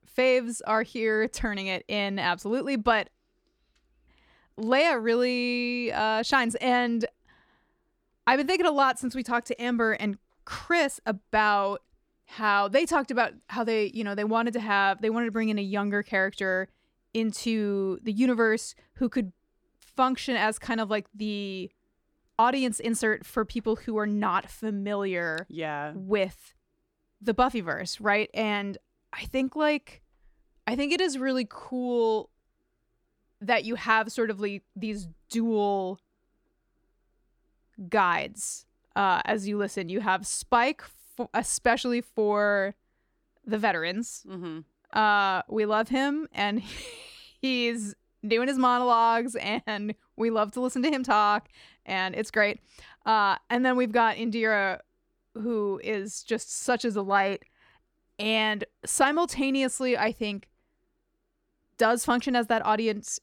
faves are here turning it in absolutely but Leia really uh shines and I've been thinking a lot since we talked to Amber and Chris about how they talked about how they, you know, they wanted to have, they wanted to bring in a younger character into the universe who could function as kind of like the audience insert for people who are not familiar yeah. with the Buffyverse, right? And I think like I think it is really cool that you have sort of like these dual Guides, uh, as you listen, you have Spike, f- especially for the veterans. Mm-hmm. Uh, we love him, and he- he's doing his monologues, and we love to listen to him talk, and it's great. Uh, and then we've got Indira, who is just such a light, and simultaneously, I think, does function as that audience